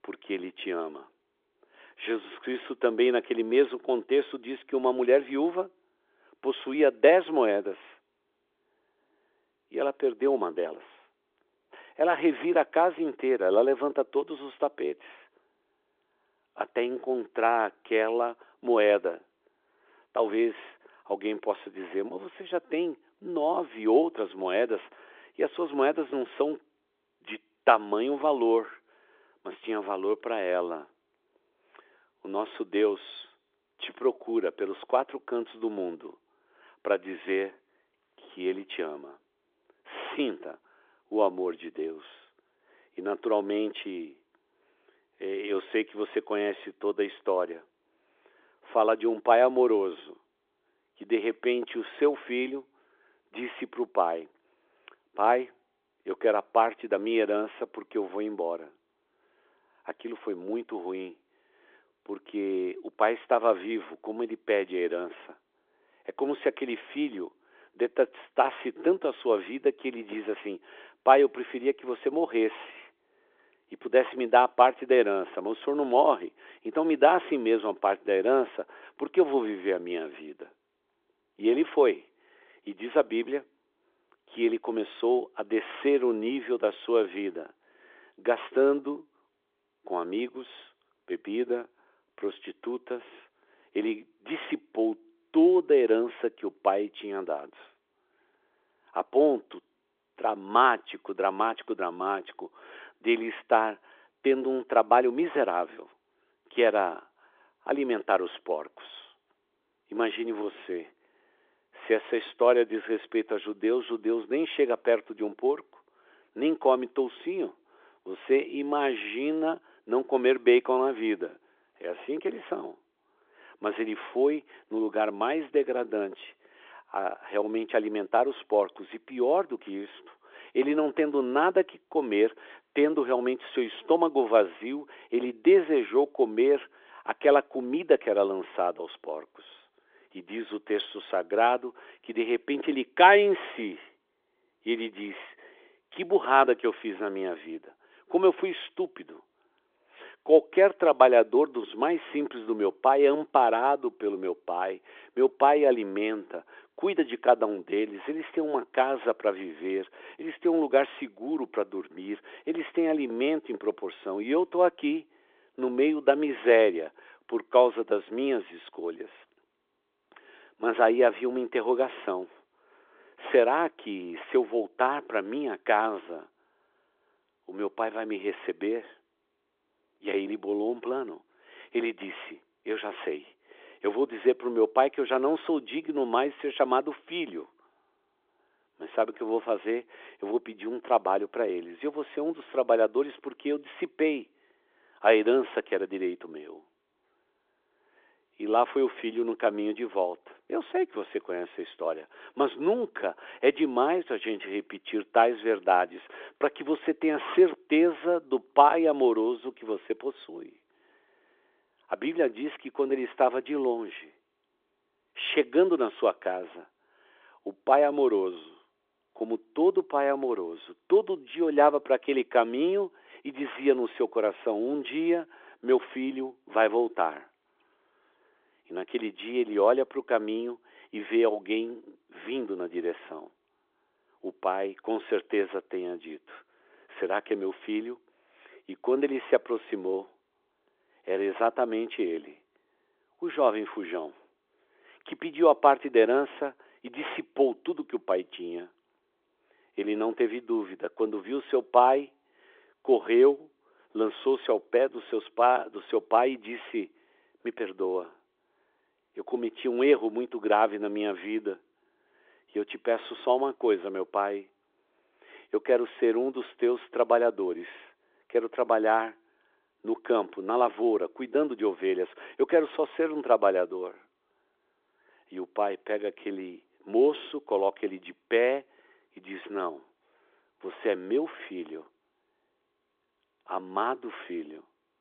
porque ele te ama. Jesus Cristo também, naquele mesmo contexto, diz que uma mulher viúva. Possuía dez moedas e ela perdeu uma delas. Ela revira a casa inteira, ela levanta todos os tapetes até encontrar aquela moeda. Talvez alguém possa dizer, mas você já tem nove outras moedas, e as suas moedas não são de tamanho valor, mas tinha valor para ela. O nosso Deus te procura pelos quatro cantos do mundo. Para dizer que ele te ama. Sinta o amor de Deus. E naturalmente, eu sei que você conhece toda a história fala de um pai amoroso que de repente o seu filho disse para o pai: Pai, eu quero a parte da minha herança porque eu vou embora. Aquilo foi muito ruim, porque o pai estava vivo, como ele pede a herança. É como se aquele filho detestasse tanto a sua vida que ele diz assim: Pai, eu preferia que você morresse e pudesse me dar a parte da herança. Mas o senhor não morre, então me dá assim mesmo a parte da herança, porque eu vou viver a minha vida. E ele foi. E diz a Bíblia que ele começou a descer o nível da sua vida, gastando com amigos, bebida, prostitutas. Ele dissipou tudo toda a herança que o pai tinha dado, a ponto dramático, dramático, dramático dele estar tendo um trabalho miserável que era alimentar os porcos. Imagine você se essa história diz respeito a judeus, judeus nem chega perto de um porco, nem come toucinho. Você imagina não comer bacon na vida? É assim que eles são mas ele foi no lugar mais degradante a realmente alimentar os porcos e pior do que isto ele não tendo nada que comer tendo realmente seu estômago vazio ele desejou comer aquela comida que era lançada aos porcos e diz o texto sagrado que de repente ele cai em si e ele diz que burrada que eu fiz na minha vida como eu fui estúpido Qualquer trabalhador dos mais simples do meu pai é amparado pelo meu pai, meu pai alimenta, cuida de cada um deles. eles têm uma casa para viver, eles têm um lugar seguro para dormir, eles têm alimento em proporção e eu estou aqui no meio da miséria por causa das minhas escolhas, mas aí havia uma interrogação: Será que se eu voltar para minha casa, o meu pai vai me receber. E aí, ele bolou um plano. Ele disse: Eu já sei, eu vou dizer para o meu pai que eu já não sou digno mais de ser chamado filho, mas sabe o que eu vou fazer? Eu vou pedir um trabalho para eles, e eu vou ser um dos trabalhadores porque eu dissipei a herança que era direito meu. E lá foi o filho no caminho de volta. Eu sei que você conhece a história, mas nunca é demais a gente repetir tais verdades para que você tenha certeza do pai amoroso que você possui. A Bíblia diz que quando ele estava de longe, chegando na sua casa, o pai amoroso, como todo pai amoroso, todo dia olhava para aquele caminho e dizia no seu coração: Um dia, meu filho vai voltar. E naquele dia ele olha para o caminho e vê alguém vindo na direção. O pai, com certeza, tenha dito: Será que é meu filho? E quando ele se aproximou, era exatamente ele, o jovem fujão, que pediu a parte da herança e dissipou tudo que o pai tinha. Ele não teve dúvida. Quando viu seu pai, correu, lançou-se ao pé do, seus pa... do seu pai e disse: Me perdoa. Eu cometi um erro muito grave na minha vida e eu te peço só uma coisa, meu pai. Eu quero ser um dos teus trabalhadores. Quero trabalhar no campo, na lavoura, cuidando de ovelhas. Eu quero só ser um trabalhador. E o pai pega aquele moço, coloca ele de pé e diz: Não, você é meu filho. Amado filho,